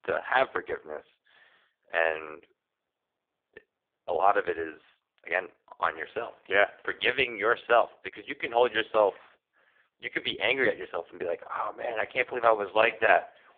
To have forgiveness, and a lot of it is again on yourself. Yeah, forgiving yourself because you can hold yourself. You could be angry at yourself and be like, "Oh man, I can't believe I was like that.